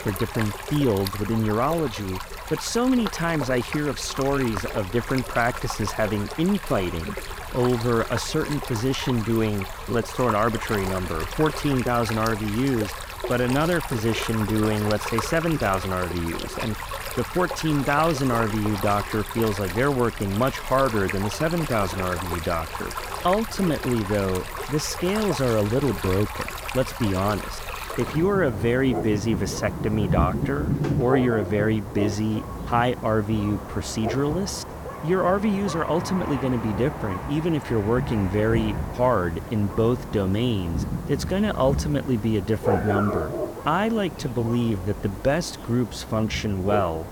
for different fields within urology. But so many times I hear of stories of different practices having infighting. Over a certain physician doing, let's throw an arbitrary number, 14,000 RVUs, but another physician doing, let's say, 7,000 RVUs. And the 14,000 RVU doctor feels like they're working much harder than the 7,000 RVU doctor. Ultimately, though, the scales are a little broken. Let's be honest. If you are a very busy vasectomy doctor or you're a very busy high RVU proceduralist, your RVUs are ultimately going to be different, even if you're working very hard in both domains. It's going to ultimately be a different number. I like to believe that the best groups function well